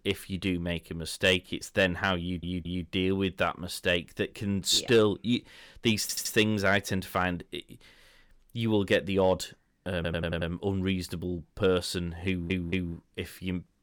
if you do make a mistake. It's then how you deal with that mistake that can still. Yeah. You, these things I tend to find it, you will get the odd, um, unreasonable person who, if you